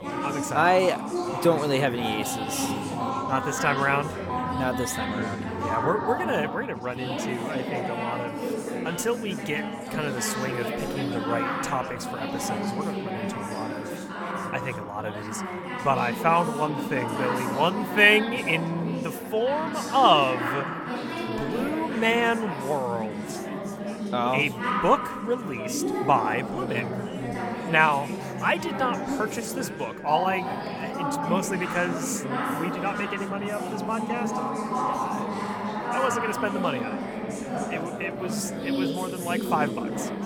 i'm excited i don't really have any aces not this time around not this time around yeah we're, we're gonna we're gonna run into i think a lot of until we get kind of the swing of picking the right topics for episodes we're gonna run into a lot of i think a lot of these but i found one thing billy one thing in the form of blue man world Oh. A book released by Blue Man Group. Now, I did not purchase this book. All I, it, mostly because we do not make any money of this podcast, and I, I wasn't going to spend the money on it. It it was it was more than like five bucks.